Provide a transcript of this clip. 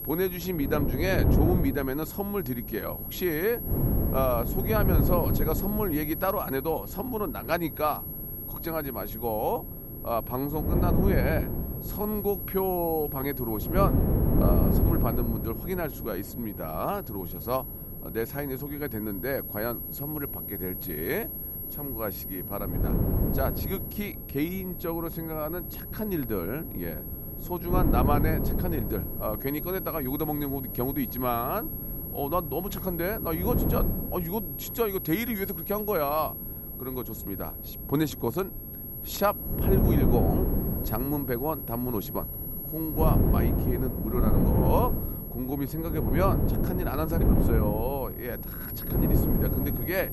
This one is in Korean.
보내주신 미담 중에 좋은 미담에는 선물 드릴게요. 혹시... 어, 소개하면서 제가 선물 얘기 따로 안 해도 선물은 나가니까 걱정하지 마시고 어, 방송 끝난 후에 선곡표 방에 들어오시면 어, 선물 받는 분들 확인할 수가 있습니다. 들어오셔서 어, 내 사인의 소개가 됐는데 과연 선물을 받게 될지 참고하시기 바랍니다. 자 지극히 개인적으로 생각하는 착한 일들 예 소중한 나만의 착한 일들 어, 괜히 꺼냈다가 요구도 먹는 경우도 있지만 어, 난 너무 착한데? 나 이거 진짜, 아, 이거 진짜 이거 데일를 위해서 그렇게 한 거야. 그런 거 좋습니다. 보내실 것은 샵8910, 장문 100원, 단문 50원, 콩과 마이키에는 무료라는 거. 곰곰이 생각해 보면 착한 일안한 사람이 없어요. 예, 다 착한 일 있습니다. 근데 그게